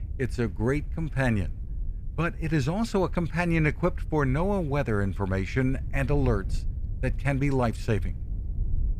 it's a great companion but it is also a companion equipped for NOAA weather information and alerts that can be life-saving.